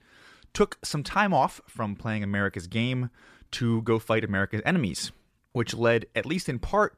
took some time off from playing america's game to go fight america's enemies which led at least in part